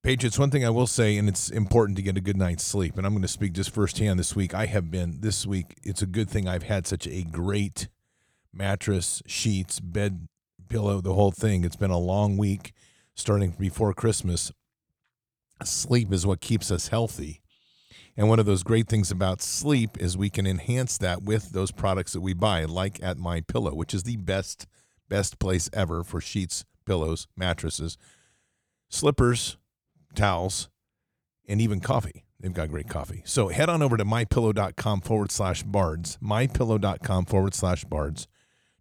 It's one thing I will say, and it's important to get a good night's sleep. and I'm going to speak just firsthand this week. I have been this week, it's a good thing I've had such a great mattress, sheets, bed pillow, the whole thing. It's been a long week, starting before Christmas. Sleep is what keeps us healthy. And one of those great things about sleep is we can enhance that with those products that we buy, like at my pillow, which is the best, best place ever for sheets, pillows, mattresses, slippers. Towels and even coffee. They've got great coffee. So head on over to mypillow.com forward slash bards, mypillow.com forward slash bards.